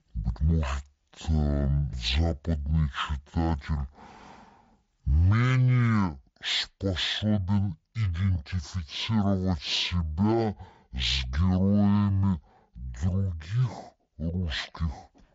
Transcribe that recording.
Быть может, западный читатель менее способен идентифицировать себя с героями других русских